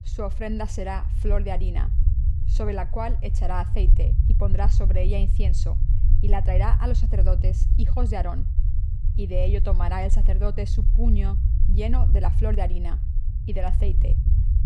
su ofrenda será flor de harina, sobre la cual echará aceite, y pondrá sobre ella incienso, y la traerá a los sacerdotes, hijos de Aarón, y de ello tomará el sacerdote su puño lleno de la flor de harina, y del aceite,